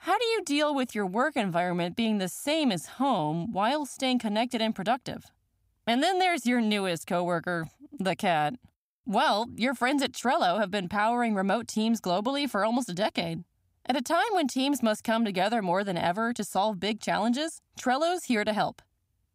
How do you deal with your work environment being the same as home while staying connected and productive? And then there's your newest coworker, the cat. Well, your friends at Trello have been powering remote teams globally for almost a decade. At a time when teams must come together more than ever to solve big challenges, Trello's here to help.